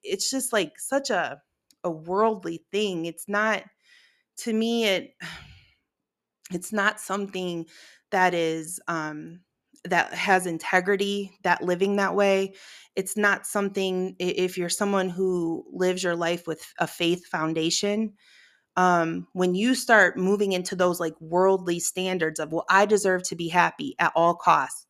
it's just like such a a worldly thing it's not to me it it's not something that is um that has integrity, that living that way, it's not something if you're someone who lives your life with a faith foundation, um when you start moving into those like worldly standards of, "well, I deserve to be happy at all costs."